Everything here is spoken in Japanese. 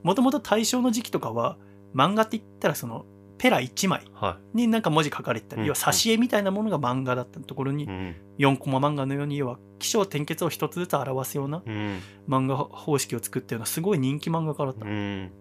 もともと大正の時期とかは漫画って言ったらそのペラ1枚に何か文字書かれてたり挿、はい、絵みたいなものが漫画だったところに、うん、4コマ漫画のように絵を気象転結を一つずつ表すような漫画方式を作ったようなすごい人気漫画家だった、うん